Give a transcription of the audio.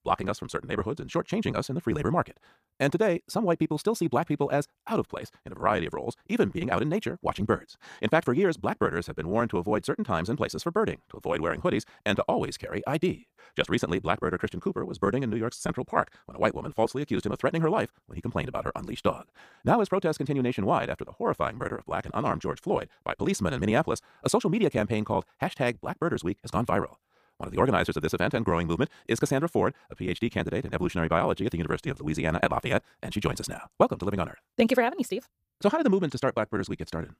blocking us from certain neighborhoods and shortchanging us in the free labor market. And today, some white people still see black people as out of place in a variety of roles, even being out in nature watching birds. In fact, for years, black birders have been warned to avoid certain times and places for birding, to avoid wearing hoodies, and to always carry IDs. Just recently, Blackbirder Christian Cooper was birding in New York's Central Park when a white woman falsely accused him of threatening her life when he complained about her unleashed dog. Now, as protests continue nationwide after the horrifying murder of black and unarmed George Floyd by policemen in Minneapolis, a social media campaign called hashtag Blackbirders Week has gone viral. One of the organizers of this event and growing movement is Cassandra Ford, a PhD candidate in evolutionary biology at the University of Louisiana at Lafayette, and she joins us now. Welcome to Living on Earth. Thank you for having me, Steve. So, how did the movement to start Black Birders Week get started?